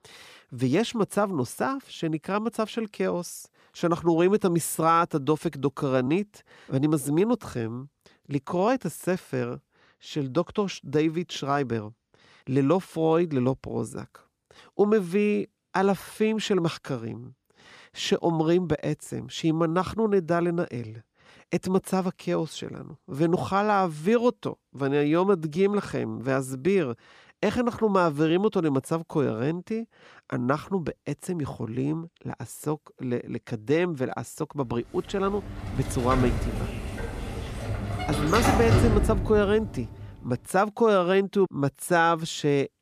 ויש מצב נוסף שנקרא מצב של כאוס, שאנחנו רואים את המשרעת הדופק דוקרנית, ואני מזמין אתכם לקרוא את הספר של דוקטור דיויד שרייבר, ללא פרויד, ללא פרוזק. הוא מביא אלפים של מחקרים שאומרים בעצם שאם אנחנו נדע לנהל את מצב הכאוס שלנו ונוכל להעביר אותו, ואני היום אדגים לכם ואסביר איך אנחנו מעבירים אותו למצב קוהרנטי, אנחנו בעצם יכולים לעסוק, לקדם ולעסוק בבריאות שלנו בצורה מיטיבה. אז מה זה בעצם מצב קוהרנטי? מצב קוהרנטי הוא מצב ש,